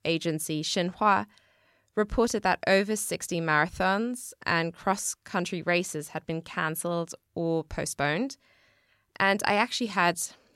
agency Xinhua reported that over 60 marathons and cross country races had been cancelled or postponed. And I actually had